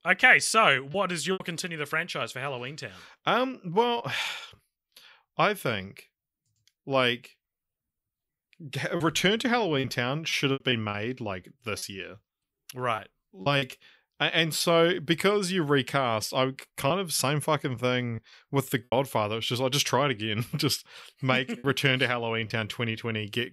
okay so what is your continue the franchise for halloween town um well i think like return to halloween town should have been made like this year right like and so because you recast, I kind of same fucking thing with The Godfather. It's just, I'll like, just try it again. Just make return to Halloween Town 2020, get